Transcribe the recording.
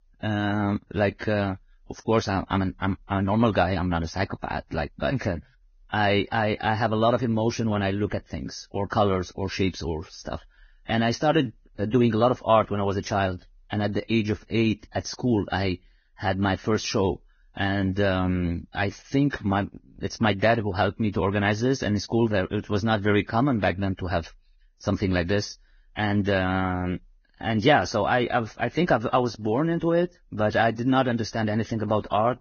Uh, like, uh, of course, I, I'm, an, I'm, I'm a normal guy. I'm not a psychopath. Like, but okay. I, I I have a lot of emotion when I look at things or colors or shapes or stuff. And I started doing a lot of art when I was a child. And at the age of eight, at school, I had my first show, and um, I think my it's my dad who helped me to organize this. And in school, there it was not very common back then to have something like this. And um, and yeah, so I I've, I think I've, I was born into it, but I did not understand anything about art.